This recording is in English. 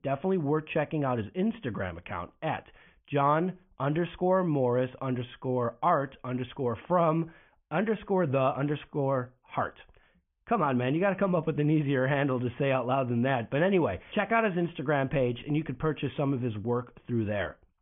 definitely worth checking out his instagram account at john underscore morris underscore art underscore from Underscore the underscore heart. Come on, man. You got to come up with an easier handle to say out loud than that. But anyway, check out his Instagram page and you could purchase some of his work through there.